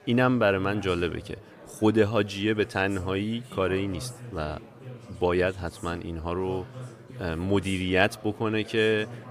اینم برای من جالبه که خود حاجیه به تنهایی کاری نیست و باید حتما اینها رو مدیریت بکنه